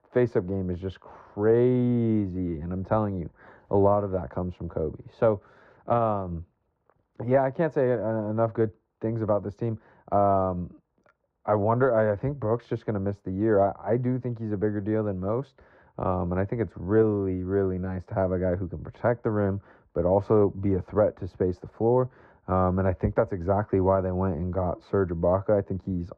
face up game is just crazy and i'm telling you a lot of that comes from kobe so um, yeah i can't say enough good things about this team um, I wonder, I think Brooks just going to miss the year. I, I do think he's a bigger deal than most. Um, and I think it's really, really nice to have a guy who can protect the rim, but also be a threat to space the floor. Um, and I think that's exactly why they went and got Serge Ibaka. I think he's